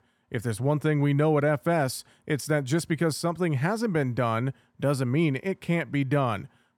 if there's one thing we know at fs it's that just because something hasn't been done doesn't mean it can't be done